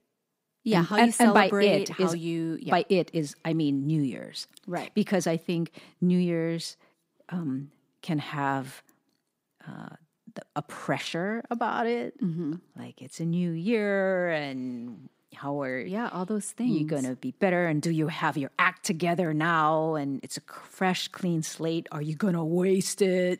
Yeah, and, how you and, celebrate? And by it how is, you yeah. by it is? I mean, New Year's, right? Because I think New Year's um, can have uh, the, a pressure about it. Mm-hmm. Like it's a new year, and how are yeah all those things going to be better? And do you have your act together now? And it's a fresh, clean slate. Are you going to waste it?